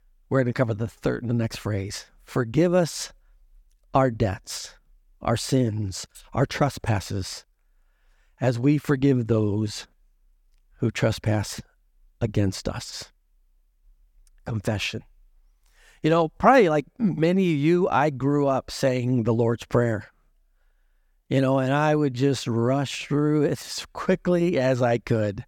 we're going to cover the third and the next phrase forgive us our debts our sins our trespasses as we forgive those who trespass against us confession you know probably like many of you i grew up saying the lord's prayer you know and i would just rush through as quickly as i could